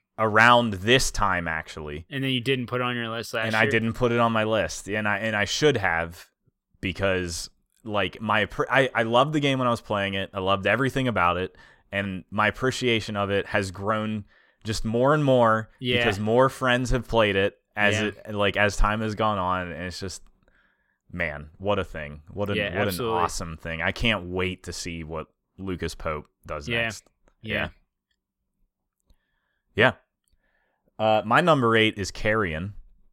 around this time actually. And then you didn't put it on your list last and year. And I didn't put it on my list and I and I should have because Like, my I I loved the game when I was playing it. I loved everything about it, and my appreciation of it has grown just more and more because more friends have played it as it, like, as time has gone on. And it's just, man, what a thing! What an an awesome thing! I can't wait to see what Lucas Pope does next. Yeah, yeah. Uh, my number eight is Carrion.